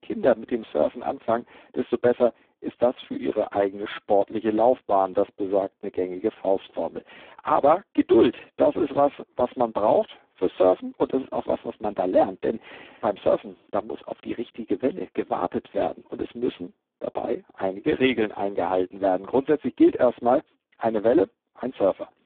Kinder mit dem Surfen anfangen, desto besser ist das für ihre eigene sportliche Laufbahn. Das besagt eine gängige Faustformel. Aber Geduld, das ist was, was man braucht für Surfen und das ist auch was, was man da lernt. Denn beim Surfen, da muss auf die richtige Welle gewartet werden und es müssen dabei einige Regeln eingehalten werden. Grundsätzlich gilt erstmal, eine Welle, ein Surfer.